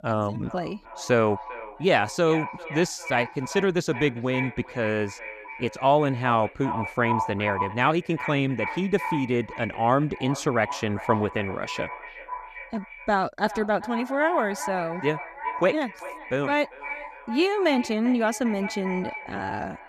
Um, exactly. So yeah, so this I consider this a big win because it's all in how Putin frames the narrative. Now he can claim that he defeated an armed insurrection from within Russia about after about twenty four hours, so Yeah. Quick. Yes. Boom. But you mentioned you also mentioned